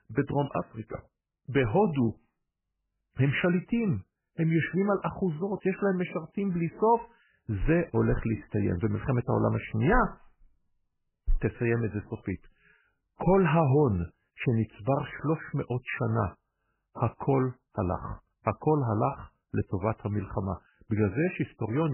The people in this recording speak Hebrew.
בדרום אפריקה, בהודו, הם שליטים, הם יושבים על אחוזות, יש להם משרתים בלי סוף. זה הולך להסתיים, ומלחמת העולם השנייה תסיים את זה סופית. כל ההון שנצבר שלוש מאות שנה, הכל הלך. הכל הלך לטובת המלחמה. בגלל זה יש